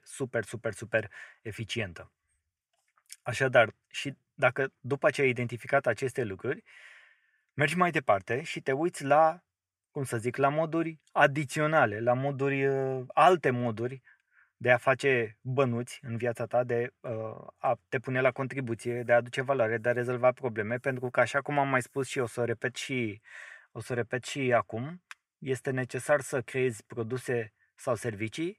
super, super, super eficientă. Așadar, și dacă după ce ai identificat aceste lucruri, mergi mai departe și te uiți la cum să zic la moduri, adiționale, la moduri alte moduri de a face bănuți în viața ta, de a te pune la contribuție, de a aduce valoare, de a rezolva probleme, pentru că așa cum am mai spus și eu, o să o repet și o să o repet și acum, este necesar să creezi produse sau servicii